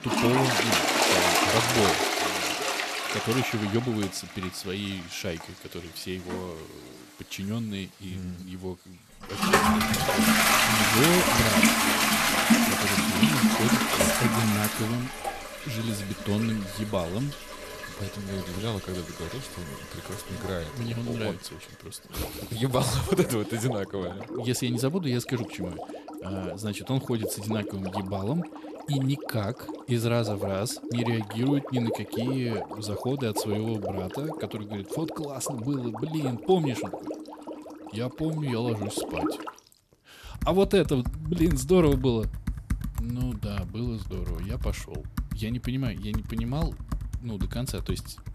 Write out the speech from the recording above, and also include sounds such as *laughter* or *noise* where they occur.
тупого, ну, в целом, ковбоя, ковбоя mm-hmm. который еще выебывается перед своей шайкой, который все его подчиненные и mm-hmm. его отчасти даже боготворят. Его брат, который все время ходит с одинаковым железобетонным ебалом, Поэтому меня удивляло, когда ты говорил, что он прекрасно играет. Мне он, он нравится он... очень просто. *смех* Ебало *смех* вот это вот одинаковое. Если я не забуду, я скажу, к чему я. А, значит, он ходит с одинаковым ебалом и никак, из раза в раз, не реагирует ни на какие заходы от своего брата, который говорит, фот классно было, блин, помнишь? Он такой, я помню, я ложусь спать. А вот это, блин, здорово было. Ну да, было здорово, я пошел. Я не понимаю, я не понимал ну, до конца. То